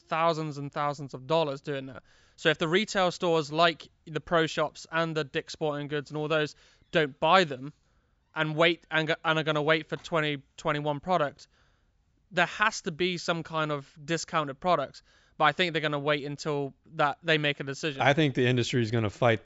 thousands and thousands of dollars doing that so if the retail stores like the pro shops and the Dick Sporting Goods and all those don't buy them and wait and, and are going to wait for 2021 20, product there has to be some kind of discounted products but i think they're going to wait until that they make a decision i think the industry is going to fight